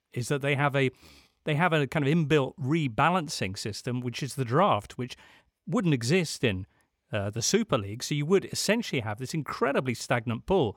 is that they have a they have a kind of inbuilt rebalancing system, which is the draft, which wouldn't exist in uh, the Super League. So you would essentially have this incredibly stagnant pool.